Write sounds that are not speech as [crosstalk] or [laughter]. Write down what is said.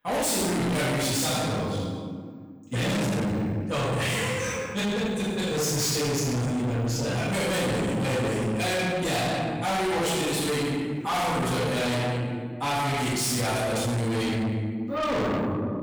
i want to see a movie with gary busey santa claus in yeah, yeah. a kids movie Okay. [laughs] That's the scariest thing I think you've ever said. Maybe, maybe. Um, yeah, I rewatched it this week. I thought it was okay. I think it's Cigar's best movie. Oh,